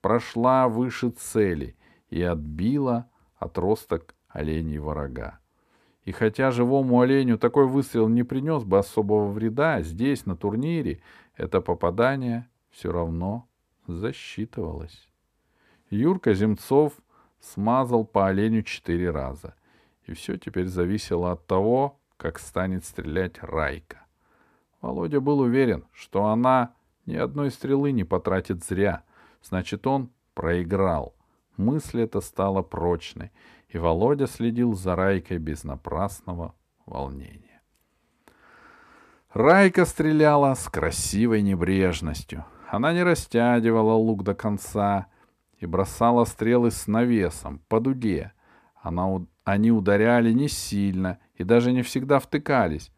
прошла выше цели и отбила отросток оленей врага. И хотя живому оленю такой выстрел не принес бы особого вреда, здесь на турнире это попадание все равно засчитывалось. Юрка Земцов Смазал по оленю четыре раза. И все теперь зависело от того, как станет стрелять Райка. Володя был уверен, что она ни одной стрелы не потратит зря. Значит, он проиграл. Мысль эта стала прочной. И Володя следил за Райкой без напрасного волнения. Райка стреляла с красивой небрежностью. Она не растягивала лук до конца и бросала стрелы с навесом, по дуге. Она, у... они ударяли не сильно и даже не всегда втыкались,